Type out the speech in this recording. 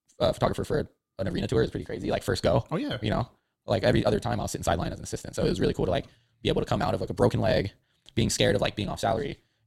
uh, photographer for a, an arena tour is pretty crazy like first go oh yeah you know like every other time i was sitting sideline as an assistant so mm-hmm. it was really cool to like be able to come out of like a broken leg being scared of like being off salary